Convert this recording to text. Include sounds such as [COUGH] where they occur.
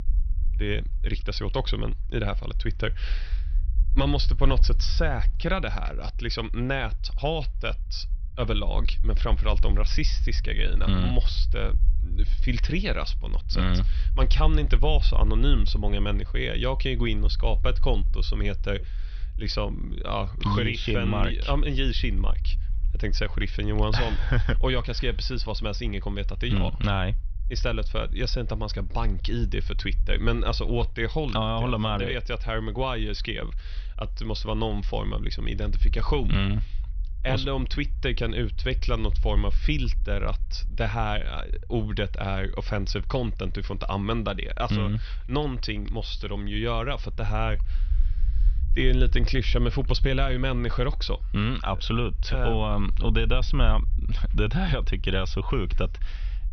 det riktar sig åt också, men i det här fallet Twitter. Man måste på något sätt säkra det här, att liksom näthatet överlag, men framförallt de rasistiska grejerna, mm. måste filtreras på något sätt. Mm. Man kan inte vara så anonym som många människor är. Jag kan ju gå in och skapa ett konto som heter, liksom, ja, jag tänkte säga sheriffen Johansson. [LAUGHS] Och jag kan skriva precis vad som helst, ingen kommer att veta att det är jag. Mm, Istället för, jag säger inte att man ska bank-id för Twitter, men alltså åt det hållet. Ja, jag med det, det vet jag att Harry Maguire skrev, att det måste vara någon form av liksom, identifikation. Mm. Eller alltså, om Twitter kan utveckla något form av filter, att det här ordet är offensive content, du får inte använda det. Alltså, mm. Någonting måste de ju göra, för att det här, det är en liten klyscha, men fotbollsspelare är ju människor också. Mm, absolut, och, och det är, där som är det är där jag tycker är så sjukt. att,